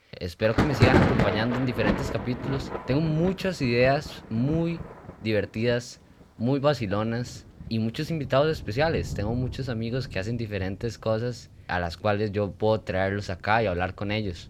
espero que me sigan acompañando en diferentes capítulos tengo muchas ideas muy divertidas muy vacilonas y muchos invitados especiales. Tengo muchos amigos que hacen diferentes cosas a las cuales yo puedo traerlos acá y hablar con ellos.